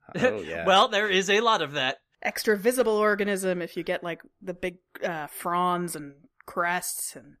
oh, yeah. Well, there is a lot of that. Extra visible organism. If you get like the big uh, fronds and crests and